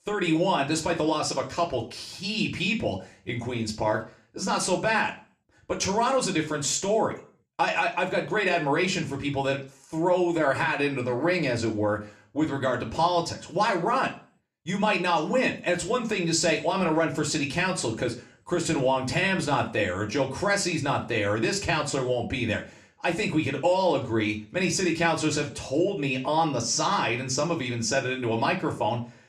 31 despite the loss of a couple key people in queen's park it's not so bad but toronto's a different story I, I, i've got great admiration for people that throw their hat into the ring as it were with regard to politics why run you might not win and it's one thing to say well i'm going to run for city council because kristen wong tam's not there or joe cressy's not there or this counselor will won't be there i think we could all agree many city councillors have told me on the side and some have even said it into a microphone